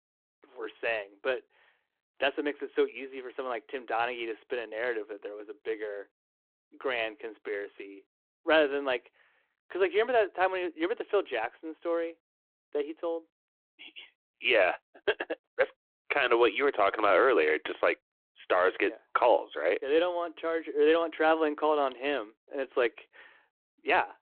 were saying. But that's what makes it so easy for someone like Tim Donaghy to spin a narrative that there was a bigger grand conspiracy rather than like, because, like, you remember that time when he, you remember the Phil Jackson story that he told? yeah, that's kind of what you were talking about earlier. Just like stars get yeah. calls, right? Yeah, they don't want charge or they don't want traveling called on him, and it's like. Yeah,